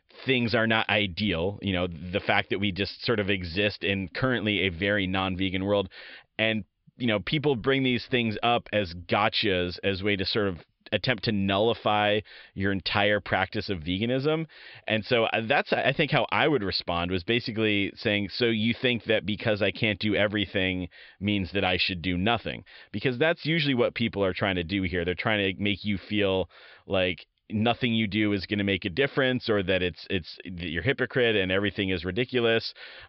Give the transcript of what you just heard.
things are not ideal you know the fact that we just sort of exist in currently a very non-vegan world and you know people bring these things up as gotchas as a way to sort of attempt to nullify your entire practice of veganism and so that's I think how I would respond was basically saying so you think that because I can't do everything means that I should do nothing because that's usually what people are trying to do here they're trying to make you feel like Nothing you do is going to make a difference or that it's it's that you're hypocrite, and everything is ridiculous.